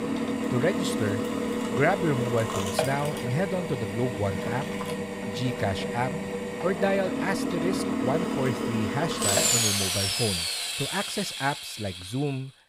to register grab your mobile phones now and head on to the globe 1 app gcash app or dial asterisk 143 hashtag on your mobile phone to access apps like zoom